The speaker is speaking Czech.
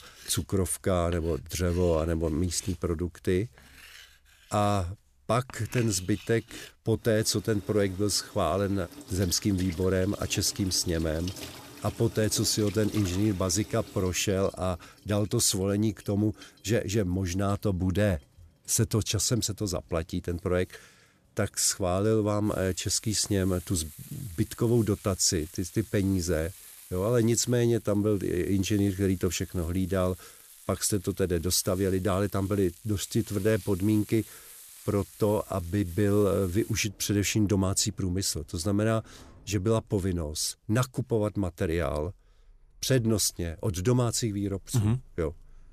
cukrovka nebo dřevo a nebo místní produkty a pak ten zbytek po té, co ten projekt byl schválen zemským výborem a českým sněmem a po té, co si ho ten inženýr Bazika prošel a dal to svolení k tomu, že, že, možná to bude, se to časem se to zaplatí ten projekt, tak schválil vám český sněm tu zbytkovou dotaci, ty, ty peníze, jo, ale nicméně tam byl inženýr, který to všechno hlídal, pak jste to tedy dostavili, dále tam byly dosti tvrdé podmínky, proto, aby byl využit především domácí průmysl. To znamená, že byla povinnost nakupovat materiál přednostně od domácích výrobců. Mm-hmm. Jo.